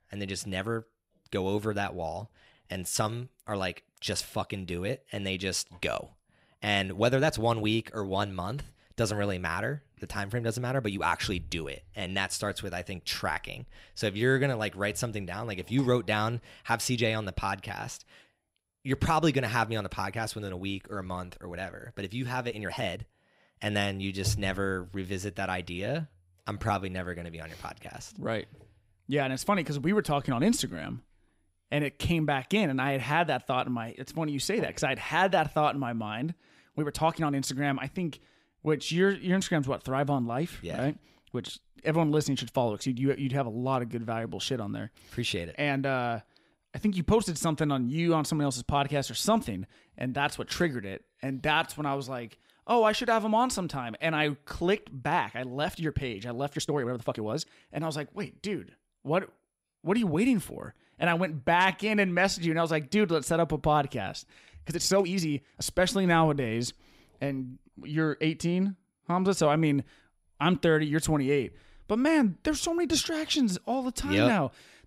and they just never go over that wall and some are like just fucking do it and they just go and whether that's one week or one month doesn't really matter the time frame doesn't matter but you actually do it and that starts with i think tracking so if you're going to like write something down like if you wrote down have CJ on the podcast you're probably going to have me on the podcast within a week or a month or whatever. But if you have it in your head and then you just never revisit that idea, I'm probably never going to be on your podcast. Right. Yeah, and it's funny cuz we were talking on Instagram and it came back in and I had had that thought in my it's funny you say that cuz had had that thought in my mind. We were talking on Instagram. I think which your your Instagram's what Thrive on Life, yeah. right? Which everyone listening should follow cuz you you'd have a lot of good valuable shit on there. Appreciate it. And uh I think you posted something on you on somebody else's podcast or something and that's what triggered it and that's when I was like, "Oh, I should have them on sometime." And I clicked back. I left your page. I left your story, whatever the fuck it was, and I was like, "Wait, dude. What what are you waiting for?" And I went back in and messaged you and I was like, "Dude, let's set up a podcast because it's so easy, especially nowadays, and you're 18, Hamza, so I mean, I'm 30, you're 28. But man, there's so many distractions all the time yep. now